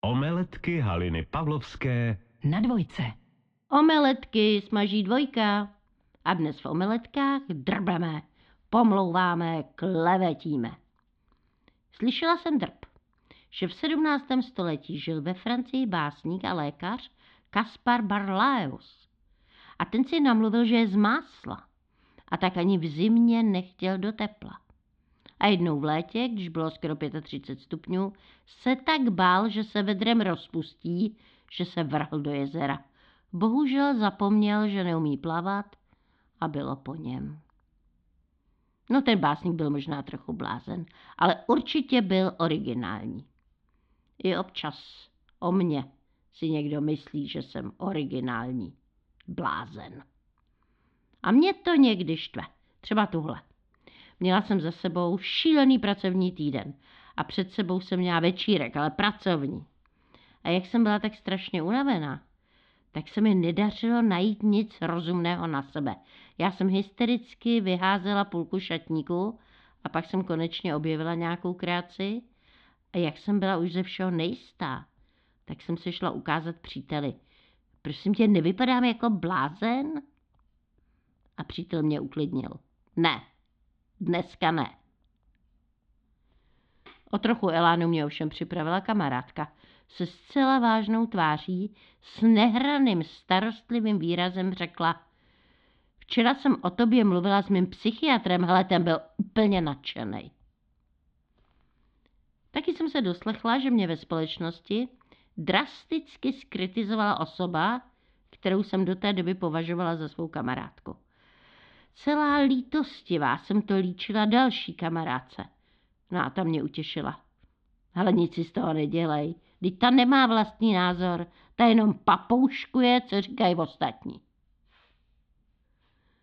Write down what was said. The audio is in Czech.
Omeletky Haliny Pavlovské na dvojce. Omeletky smaží dvojka. A dnes v omeletkách drbeme, pomlouváme, klevetíme. Slyšela jsem drb, že v 17. století žil ve Francii básník a lékař Kaspar Barlaeus. A ten si namluvil, že je z másla. A tak ani v zimě nechtěl do tepla a jednou v létě, když bylo skoro 35 stupňů, se tak bál, že se vedrem rozpustí, že se vrhl do jezera. Bohužel zapomněl, že neumí plavat a bylo po něm. No ten básník byl možná trochu blázen, ale určitě byl originální. I občas o mně si někdo myslí, že jsem originální blázen. A mě to někdy štve, třeba tuhle. Měla jsem za sebou šílený pracovní týden a před sebou jsem měla večírek, ale pracovní. A jak jsem byla tak strašně unavená, tak se mi nedařilo najít nic rozumného na sebe. Já jsem hystericky vyházela půlku šatníku a pak jsem konečně objevila nějakou kreaci a jak jsem byla už ze všeho nejistá, tak jsem se šla ukázat příteli. Prosím tě, nevypadám jako blázen? A přítel mě uklidnil. Ne dneska ne. O trochu Elánu mě ovšem připravila kamarádka se zcela vážnou tváří, s nehraným starostlivým výrazem řekla Včera jsem o tobě mluvila s mým psychiatrem, ale ten byl úplně nadšený. Taky jsem se doslechla, že mě ve společnosti drasticky skritizovala osoba, kterou jsem do té doby považovala za svou kamarádku celá lítostivá jsem to líčila další kamarádce. No a ta mě utěšila. Ale nic si z toho nedělej, když ta nemá vlastní názor, ta jenom papouškuje, co říkají ostatní.